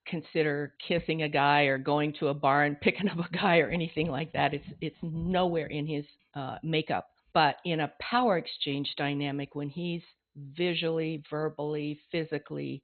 Consider kissing a guy or going to a bar and picking up a guy or anything like that. It's it's nowhere in his uh, makeup, but in a power exchange dynamic, when he's visually, verbally, physically